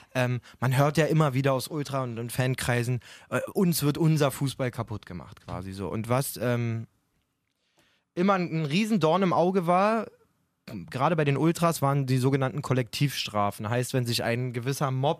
man hört ja immer wieder aus Ultra und, und Fankreisen, äh, uns wird unser Fußball kaputt gemacht, quasi so. Und was ähm, immer ein, ein Riesendorn im Auge war. Gerade bei den Ultras waren die sogenannten Kollektivstrafen. Heißt, wenn sich ein gewisser Mob